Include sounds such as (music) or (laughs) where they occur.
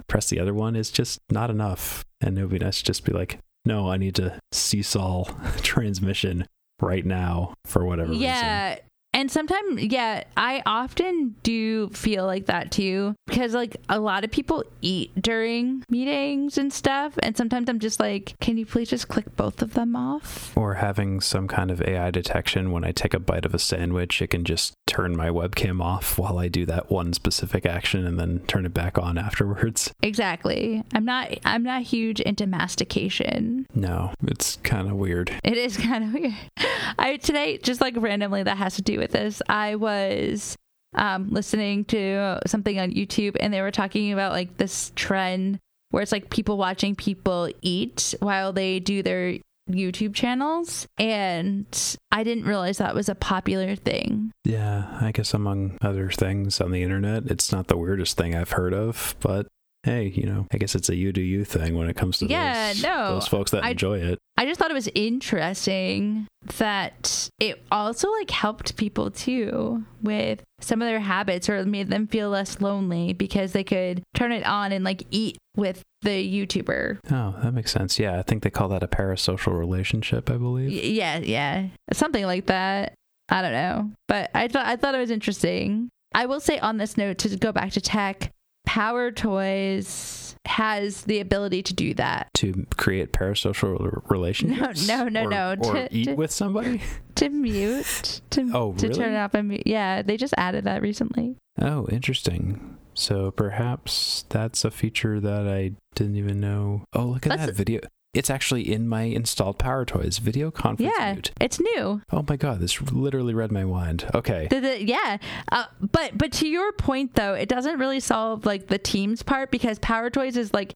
press the other one is just not enough. And it would be nice to just be like, no, I need to see transmission right now for whatever yeah. reason. Yeah. And sometimes yeah, I often do feel like that too because like a lot of people eat during meetings and stuff and sometimes I'm just like can you please just click both of them off? Or having some kind of AI detection when I take a bite of a sandwich, it can just turn my webcam off while I do that one specific action, and then turn it back on afterwards. Exactly. I'm not. I'm not huge into mastication. No, it's kind of weird. It is kind of weird. I today just like randomly that has to do with this. I was um, listening to something on YouTube, and they were talking about like this trend where it's like people watching people eat while they do their YouTube channels, and I didn't realize that was a popular thing. Yeah, I guess among other things on the internet, it's not the weirdest thing I've heard of, but hey, you know, I guess it's a you-do-you you thing when it comes to yeah, those, no. those folks that I, enjoy it. I just thought it was interesting that it also like helped people too with some of their habits or made them feel less lonely because they could turn it on and like eat with, the YouTuber. Oh, that makes sense. Yeah, I think they call that a parasocial relationship. I believe. Y- yeah, yeah, something like that. I don't know, but I thought I thought it was interesting. I will say on this note to go back to tech. Power Toys has the ability to do that to create parasocial r- relationships. No, no, no, or, no. Or to, or eat to, with somebody. (laughs) to mute. To oh, really? to turn it off and mute. Yeah, they just added that recently. Oh, interesting. So perhaps that's a feature that I. Didn't even know. Oh, look at That's that a, video. It's actually in my installed Power Toys video conference. Yeah, mute. it's new. Oh, my God. This literally read my mind. Okay. The, the, yeah. Uh, but, but to your point, though, it doesn't really solve, like, the Teams part because Power Toys is, like,